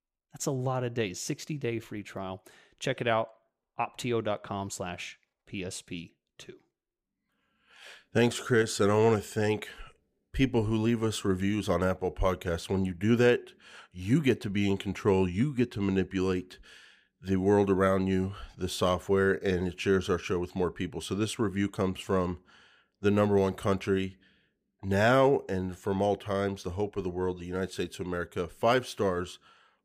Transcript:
That's a lot of days, 60 day free trial. Check it out. OPTEO.com slash PSP2. Thanks, Chris. And I want to thank People who leave us reviews on Apple Podcasts. When you do that, you get to be in control. You get to manipulate the world around you, the software, and it shares our show with more people. So this review comes from the number one country now and from all times, the hope of the world, the United States of America. Five stars.